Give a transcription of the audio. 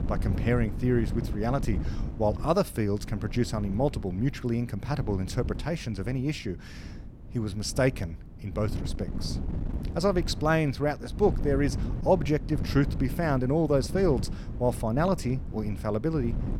by comparing theories with reality, while other fields can produce only multiple, mutually incompatible interpretations of any issue. He was mistaken in both respects. As I've explained throughout this book, there is objective truth to be found in all those fields, while finality or infallibility